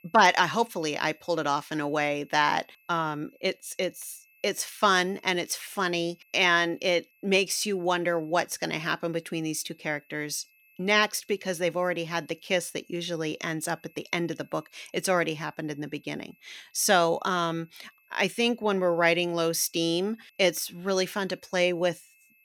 but I, hopefully i pulled it off in a way that um it's it's it's fun and it's funny and it makes you wonder what's going to happen between these two characters next because they've already had the kiss that usually ends up at the end of the book it's already happened in the beginning so um i think when we're writing low steam it's really fun to play with